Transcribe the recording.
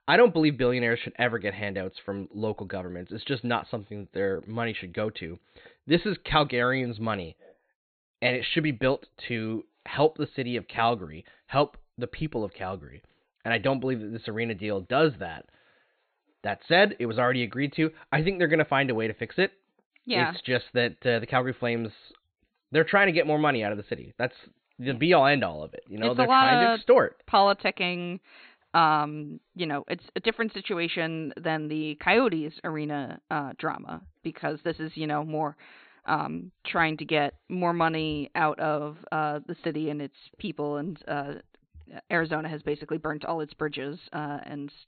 I don't believe billionaires should ever get handouts from local governments. It's just not something that their money should go to. This is Calgarians' money, and it should be built to help the city of Calgary, help the people of Calgary. And I don't believe that this arena deal does that. That said, it was already agreed to. I think they're going to find a way to fix it. Yeah. It's just that uh, the Calgary Flames, they're trying to get more money out of the city. That's... The be all end all of it. You know, it's they're a lot trying to extort. Politicking. Um, you know, it's a different situation than the coyotes arena uh drama because this is, you know, more um trying to get more money out of uh the city and its people and uh Arizona has basically burnt all its bridges, uh and